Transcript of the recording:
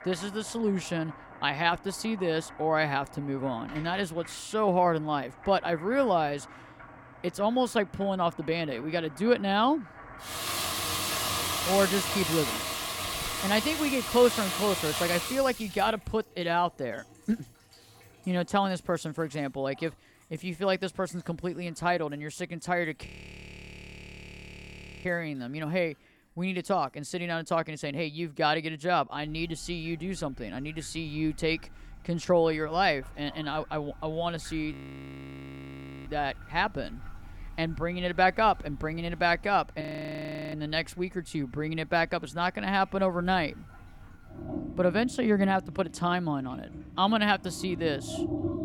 this is the solution i have to see this or i have to move on and that is what's so hard in life but i've realized it's almost like pulling off the band-aid we got to do it now or just keep living it and i think we get closer and closer it's like i feel like you got to put it out there you know telling this person for example like if if you feel like this person's completely entitled and you're sick and tired of carrying them you know hey we need to talk and sitting down and talking and saying hey you've got to get a job i need to see you do something i need to see you take control of your life and, and i i, I want to see that happen and bringing it back up and bringing it back up in the next week or two bringing it back up is not going to happen overnight but eventually you're going to have to put a timeline on it. I'm going to have to see this.